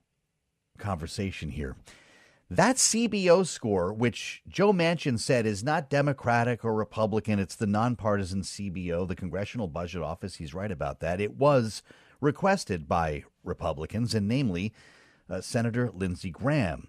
conversation here. That CBO score, which Joe Manchin said is not Democratic or Republican, it's the nonpartisan CBO, the Congressional Budget Office. He's right about that. It was requested by Republicans, and namely uh, Senator Lindsey Graham,